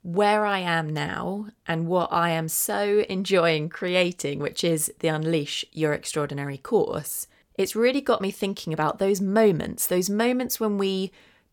where I am now and what I am so enjoying creating, which is the Unleash Your Extraordinary course, it's really got me thinking about those moments, those moments when we